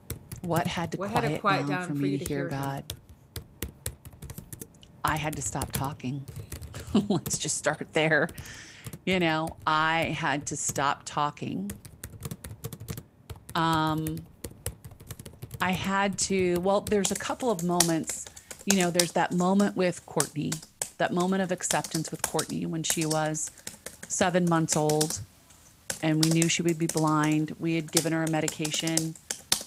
what, a- oh my gosh. what had to what had quiet, a quiet down, down for me you to hear, hear god i had to stop talking let's just start there you know, I had to stop talking. Um, I had to, well, there's a couple of moments. You know, there's that moment with Courtney, that moment of acceptance with Courtney when she was seven months old and we knew she would be blind. We had given her a medication